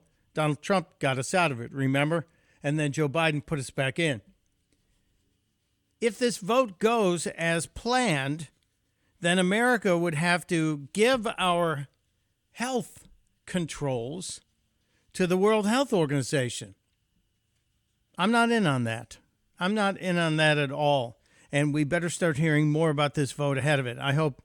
Donald Trump got us out of it, remember? And then Joe Biden put us back in. If this vote goes as planned, then America would have to give our health controls to the World Health Organization. I'm not in on that. I'm not in on that at all. And we better start hearing more about this vote ahead of it. I hope